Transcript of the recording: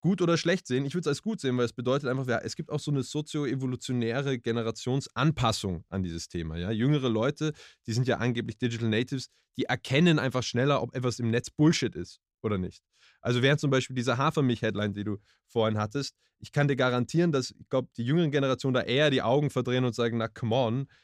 Gut oder schlecht sehen. Ich würde es als gut sehen, weil es bedeutet einfach, ja, es gibt auch so eine sozio-evolutionäre Generationsanpassung an dieses Thema. Ja? Jüngere Leute, die sind ja angeblich Digital Natives, die erkennen einfach schneller, ob etwas im Netz Bullshit ist oder nicht. Also, während zum Beispiel diese Hafermilch-Headline, die du vorhin hattest, ich kann dir garantieren, dass, ich glaube, die jüngeren Generationen da eher die Augen verdrehen und sagen: Na, come on,